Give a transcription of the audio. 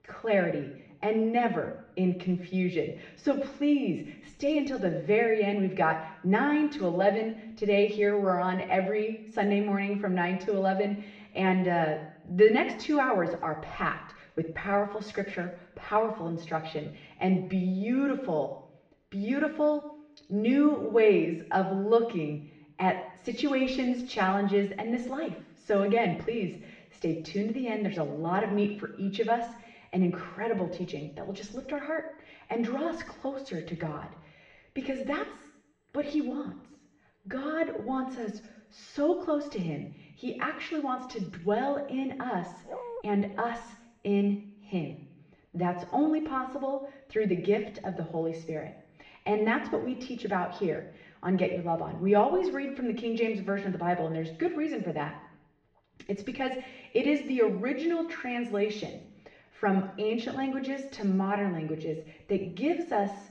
clarity and never in confusion. So please stay until the very end. We've got 9 to 11 today here. We're on every Sunday morning from 9 to 11. And uh, the next two hours are packed with powerful scripture, powerful instruction, and beautiful, beautiful. New ways of looking at situations, challenges, and this life. So, again, please stay tuned to the end. There's a lot of meat for each of us and incredible teaching that will just lift our heart and draw us closer to God because that's what He wants. God wants us so close to Him, He actually wants to dwell in us and us in Him. That's only possible through the gift of the Holy Spirit. And that's what we teach about here on Get Your Love On. We always read from the King James Version of the Bible, and there's good reason for that. It's because it is the original translation from ancient languages to modern languages that gives us